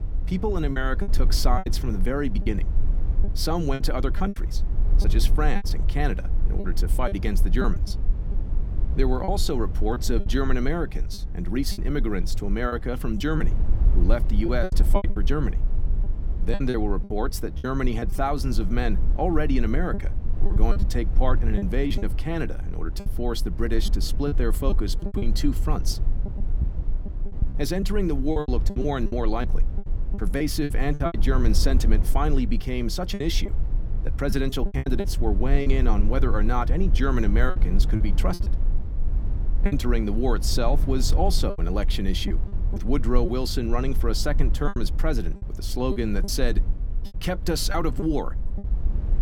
People in America took sides from the very beginning. Some went to other countries, such as France and Canada, in order to fight against the Germans. There were also reports of German Americans and recent immigrants to America from Germany who left the U.S. to fight for Germany. Then there were reports that Germany had thousands of men already in America who were going to take part in an invasion of Canada in order to force the British to split their focus between two fronts. As entering the war looked more and more likely, Pervasive anti-German sentiment finally became such an issue that presidential candidates were weighing in on whether or not any German Americans could be trusted. Entering the war itself was also an election issue, with Woodrow Wilson running for a second term as president with a slogan that said he kept us out of war.